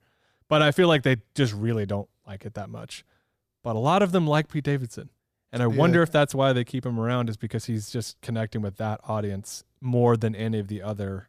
But I feel like they just really don't like it that much. But a lot of them like Pete Davidson, and I yeah. wonder if that's why they keep him around is because he's just connecting with that audience more than any of the other